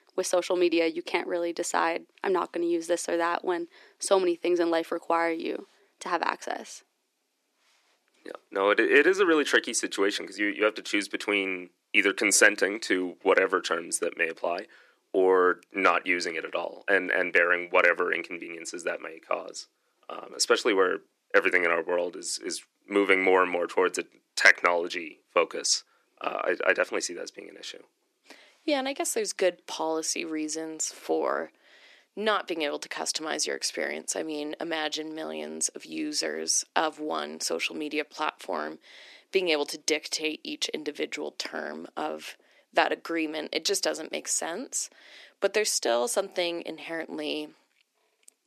with social media, you can't really decide, I'm not going to use this or that, when so many things in life require you to have access. Yeah. No. It it is a really tricky situation because you, you have to choose between either consenting to whatever terms that may apply, or not using it at all, and, and bearing whatever inconveniences that may cause. Um, especially where everything in our world is is moving more and more towards a technology focus, uh, I I definitely see that as being an issue. Yeah, and I guess there's good policy reasons for. Not being able to customize your experience. I mean, imagine millions of users of one social media platform being able to dictate each individual term of that agreement. It just doesn't make sense. But there's still something inherently